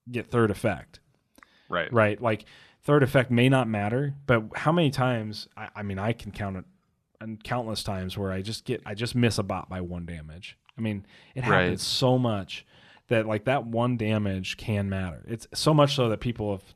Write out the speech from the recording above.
get third effect. Right. Right. Like third effect may not matter, but how many times I, I mean I can count it and countless times where I just get I just miss a bot by one damage. I mean, it happens right. so much. That like that one damage can matter. It's so much so that people have